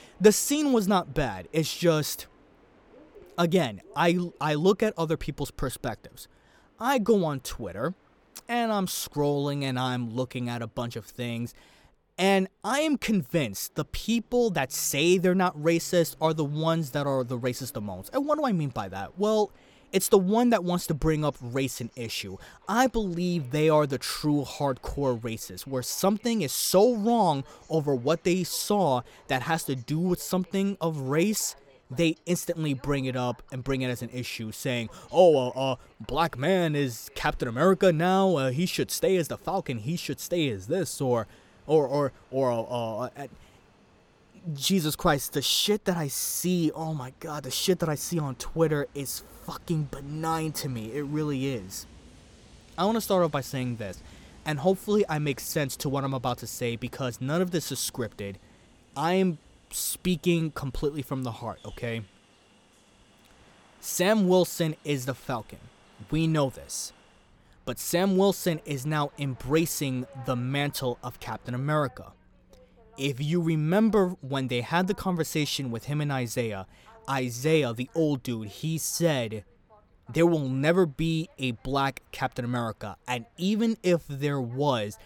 the scene was not bad. It's just Again, I I look at other people's perspectives. I go on Twitter and I'm scrolling and I'm looking at a bunch of things, and I am convinced the people that say they're not racist are the ones that are the racist the most. And what do I mean by that? Well, it's the one that wants to bring up race an issue. I believe they are the true hardcore racists. Where something is so wrong over what they saw that has to do with something of race, they instantly bring it up and bring it as an issue, saying, "Oh, a uh, uh, black man is Captain America now. Uh, he should stay as the Falcon. He should stay as this, or, or, or, or." Uh, at, Jesus Christ, the shit that I see, oh my god, the shit that I see on Twitter is fucking benign to me. It really is. I want to start off by saying this, and hopefully I make sense to what I'm about to say because none of this is scripted. I'm speaking completely from the heart, okay? Sam Wilson is the Falcon. We know this. But Sam Wilson is now embracing the mantle of Captain America. If you remember when they had the conversation with him and Isaiah, Isaiah, the old dude, he said, There will never be a black Captain America. And even if there was,